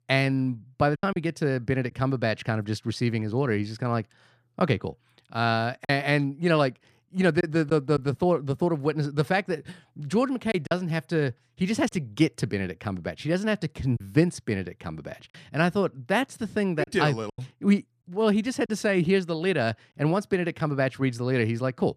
And by the time we get to Benedict Cumberbatch, kind of just receiving his order, he's just kind of like, okay, cool. Uh, and, and you know, like you know, the, the, the, the, the, thought, the thought of witness the fact that George McKay doesn't have to, he just has to get to Benedict Cumberbatch. He doesn't have to convince Benedict Cumberbatch. And I thought that's the thing that we did I, a little. We well, he just had to say, here's the letter. And once Benedict Cumberbatch reads the letter, he's like, cool